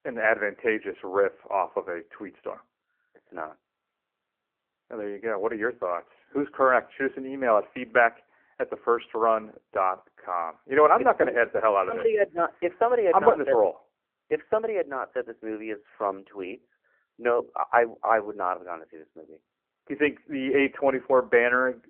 an advantageous riff off of a tweet storm. It's not. And there you go. What are your thoughts? Who's correct? Shoot us an email at feedback. At thefirstrun.com. dot You know what? I'm if, not going to edit the hell out of this. Not, if somebody had I'm not, this said, role. if somebody had not said this movie is from tweets, no, I I would not have gone to see this movie. Do you think the A twenty four banner